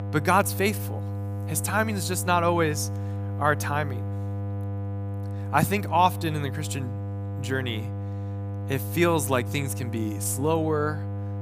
But God's faithful, his timing is just not always our timing. I think often in the Christian journey, it feels like things can be slower